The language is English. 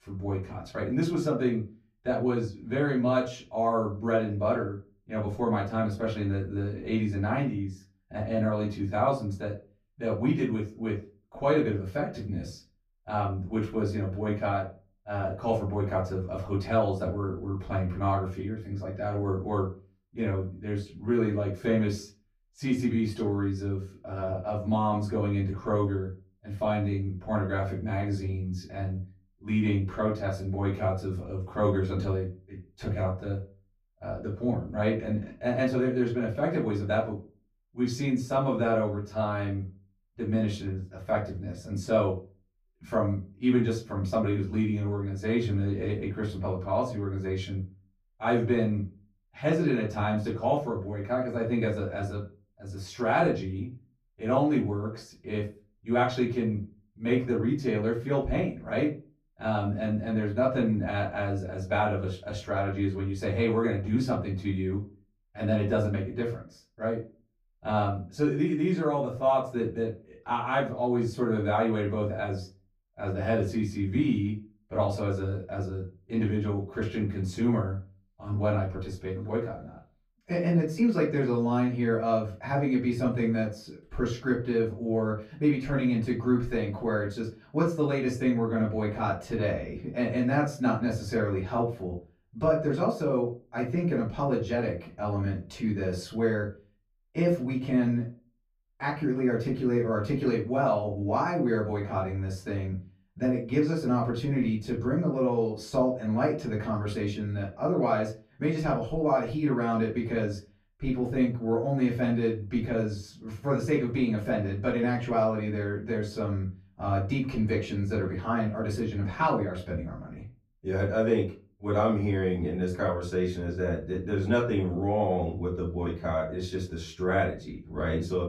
for boycotts right and this was something that was very much our bread and butter you know before my time especially in the, the 80s and 90s and early 2000s that that we did with with quite a bit of effectiveness um, which was you know boycott uh, call for boycotts of of hotels that were were playing pornography or things like that or or you know there's really like famous ccb stories of uh, of moms going into kroger and finding pornographic magazines and leading protests and boycotts of, of Kroger's until they took out the uh, the porn, right? And and, and so there, there's been effective ways of that, but we've seen some of that over time diminish in its effectiveness. And so, from even just from somebody who's leading an organization, a, a Christian public policy organization, I've been hesitant at times to call for a boycott because I think as a as a as a strategy, it only works if. You actually can make the retailer feel pain, right? Um, and, and there's nothing a, as, as bad of a, a strategy as when you say, hey, we're going to do something to you, and then it doesn't make a difference, right? Um, so th- these are all the thoughts that, that I've always sort of evaluated, both as, as the head of CCV, but also as an as a individual Christian consumer on when I participate in a boycott or not. And it seems like there's a line here of having it be something that's prescriptive or maybe turning into groupthink where it's just, what's the latest thing we're going to boycott today? And, and that's not necessarily helpful. But there's also, I think, an apologetic element to this where if we can accurately articulate or articulate well why we are boycotting this thing, then it gives us an opportunity to bring a little salt and light to the conversation that otherwise. May just have a whole lot of heat around it because people think we're only offended because, for the sake of being offended. But in actuality, there there's some uh, deep convictions that are behind our decision of how we are spending our money. Yeah, I, I think what I'm hearing in this conversation is that th- there's nothing wrong with the boycott. It's just the strategy, right? Mm-hmm. So if